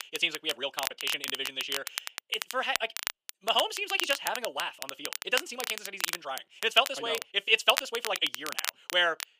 It seems like we have real competition in division this year. It's for like, Mahomes seems like he's just having a laugh on the field. It doesn't seem like Kansas City's even trying, and it's felt this way if it's felt this way for like a year now. Where,